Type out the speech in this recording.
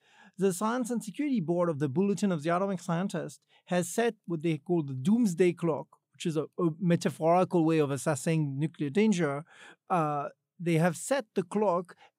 the Science and Security Board of the Bulletin of the Atomic Scientists has set what they call the doomsday clock, which is a, a metaphorical way of assessing nuclear danger. Uh, they have set the clock